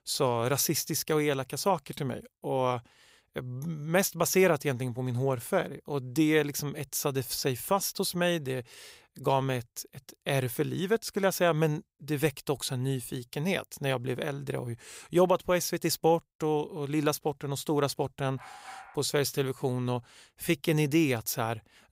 sa rasistiska och elaka saker till mig. Och mest baserat egentligen på min hårfärg. och Det liksom etsade sig fast hos mig. Det, gav mig ett, ett R för livet, skulle jag säga, men det väckte också en nyfikenhet när jag blev äldre och jobbat på SVT Sport och, och Lilla Sporten och Stora Sporten på Sveriges Television och fick en idé att så här,